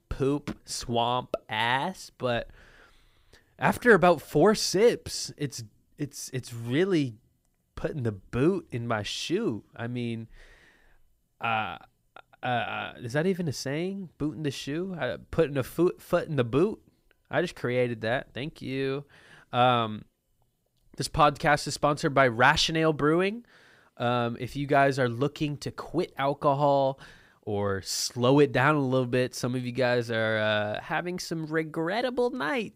poop swamp ass. But after about four sips, it's it's it's really putting the boot in my shoe. I mean, uh, uh, is that even a saying? Boot in the shoe. I, putting a foot foot in the boot. I just created that. Thank you. Um, this podcast is sponsored by Rationale Brewing. Um, if you guys are looking to quit alcohol or slow it down a little bit, some of you guys are uh, having some regrettable